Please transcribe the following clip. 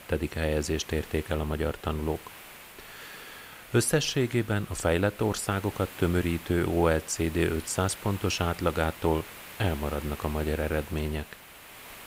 helyezést érték el a magyar tanulók. Összességében a fejlett országokat tömörítő OECD 500 pontos átlagától elmaradnak a magyar eredmények.